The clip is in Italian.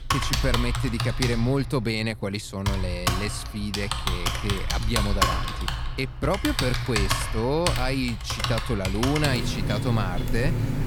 che ci permette di capire molto bene quali sono le, le sfide che, che abbiamo davanti. E proprio per questo hai citato la Luna, hai citato Marte,